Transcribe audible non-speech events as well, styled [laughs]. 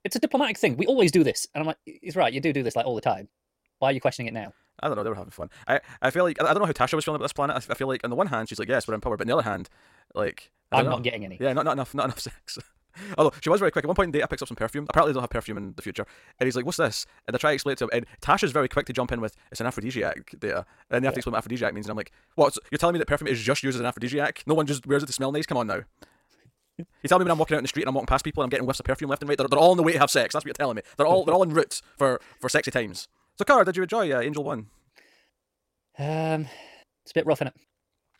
it's a diplomatic thing. We always do this, and I'm like, "He's right. You do do this like all the time. Why are you questioning it now?" I don't know. They were having fun. I I feel like I, I don't know how Tasha was feeling about this planet. I, I feel like on the one hand she's like yes we're in power, but on the other hand, like I I'm don't not know. getting any. Yeah, not not enough, not enough sex. [laughs] Although she was very quick. At one point in data picks up some perfume. Apparently they don't have perfume in the future. And he's like, what's this? And they try to explain it to him. And Tasha's very quick to jump in with it's an aphrodisiac data. And they have yeah. to explain what aphrodisiac means. And I'm like. What you're telling me that perfume is just used as an aphrodisiac? No one just wears it to smell nice. Come on now. You tell me when I'm walking out in the street and I'm walking past people and I'm getting whiffs of perfume left and right. They're they're all on the way to have sex. That's what you're telling me. They're all they're all in route for for sexy times. So Cara, did you enjoy uh, Angel One? Um, it's a bit rough in it.